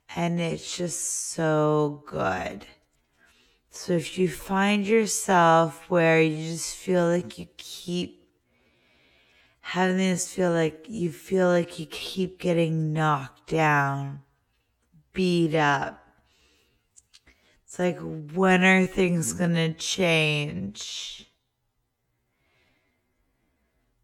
and it's just so good. So if you find yourself where you just feel like you keep having this feel like you feel like you keep getting knocked down, beat up. It's like when are things going to change?